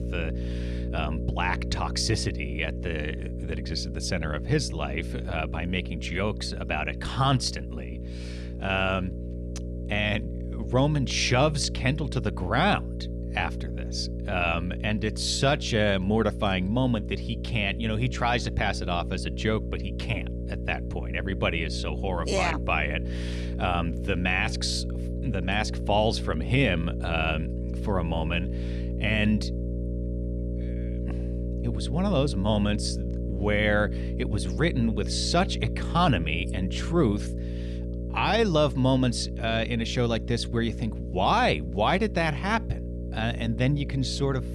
the um, black toxicity at the that exists at the center of his life uh, by making jokes about it constantly um, and roman shoves kendall to the ground after this um, and it's such a mortifying moment that he can't you know he tries to pass it off as a joke but he can't at that point everybody is so horrified yeah. by it um, the mask the mask falls from him um, for a moment and uh, it was one of those moments where it was written with such economy and truth i love moments uh, in a show like this where you think why why did that happen uh, and then you can sort of